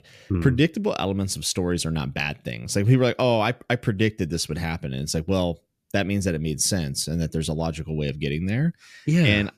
mm. predictable elements of stories are not bad things like people were like oh I i predicted this would happen and it's like well that means that it made sense and that there's a logical way of getting there yeah and